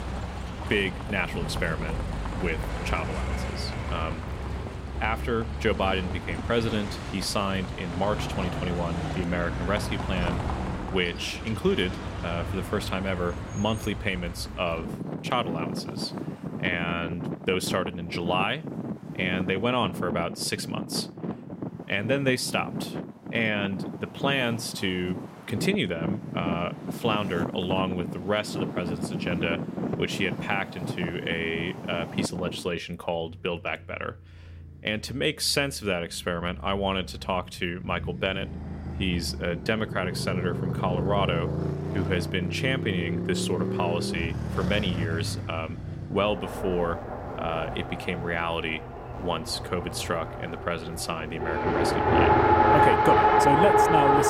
big natural experiment with child allowances. Um, after Joe Biden became president, he signed in March 2021 the American Rescue Plan, which included, uh, for the first time ever, monthly payments of child allowances. And those started in July, and they went on for about six months. And then they stopped. And the plans to continue them uh, floundered along with the rest of the president's agenda, which he had packed into a, a piece of legislation called Build Back Better. And to make sense of that experiment, I wanted to talk to Michael Bennett. He's a Democratic senator from Colorado who has been championing this sort of policy for many years. Um, well, before uh, it became reality, once COVID struck and the president signed the American Rescue Plan. Okay, got it. So let's now